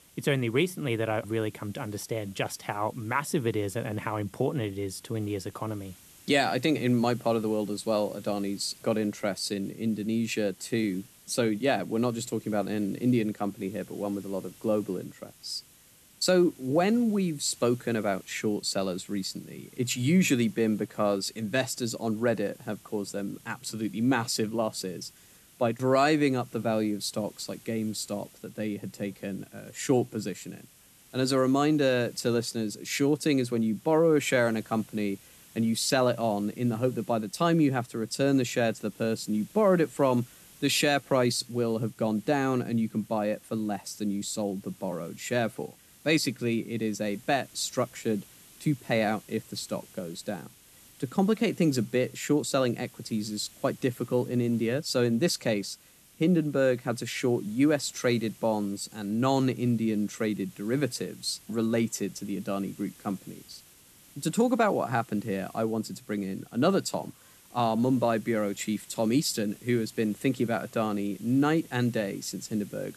it's only recently that I've really come to understand just how massive it is and how important it is to India's economy. Yeah, I think in my part of the world as well Adani's got interests in Indonesia too. So yeah, we're not just talking about an Indian company here but one with a lot of global interests. So, when we've spoken about short sellers recently, it's usually been because investors on Reddit have caused them absolutely massive losses by driving up the value of stocks like GameStop that they had taken a short position in. And as a reminder to listeners, shorting is when you borrow a share in a company and you sell it on in the hope that by the time you have to return the share to the person you borrowed it from, the share price will have gone down and you can buy it for less than you sold the borrowed share for. Basically, it is a bet structured to pay out if the stock goes down. To complicate things a bit, short selling equities is quite difficult in India. So, in this case, Hindenburg had to short US traded bonds and non Indian traded derivatives related to the Adani Group companies. And to talk about what happened here, I wanted to bring in another Tom, our Mumbai Bureau Chief Tom Easton, who has been thinking about Adani night and day since Hindenburg